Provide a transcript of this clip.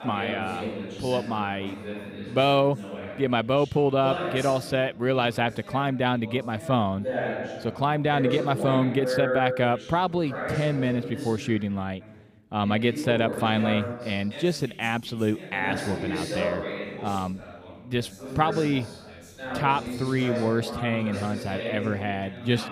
my uh, pull up my bow, get my bow pulled up, get all set. Realize I have to climb down to get my phone, so climb down to get my phone, get set back up. Probably 10 minutes before shooting light, um, I get set up finally, and just an absolute ass whooping out there. Um, just probably. Top three worst hanging hunts I've ever had just